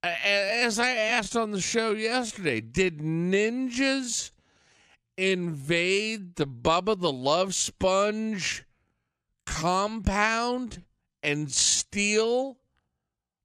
As I asked on the show yesterday, did ninjas invade the Bubba the Love Sponge compound and steal